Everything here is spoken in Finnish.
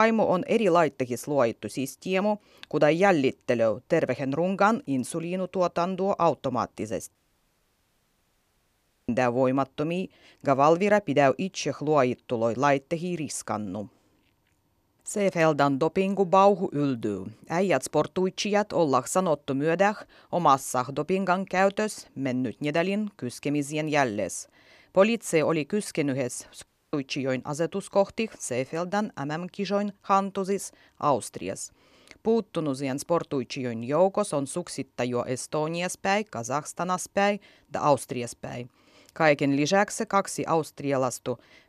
on eri laitteissa luoittu systeemo, kuda jäljittely, tervehen rungan insuliinutuotantoa automaattisesti. ellendää voimattomia, ja valvira pidää itse luoittuloi laitteihin riskannu. Sefeldan dopingu yldyy. Äijät sportuitsijat olla sanottu myödä omassa dopingan käytös mennyt niedalin kyskemisien jälles. Poliitse oli kysken yhdessä sportuitsijoin asetuskohti Seifeldan MM-kisoin hantusis Austrias. Puuttunusien sportuitsijoin joukos on suksittajua jo Estonias päin, ja Austrias Kaiken lisäksi kaksi austrialastu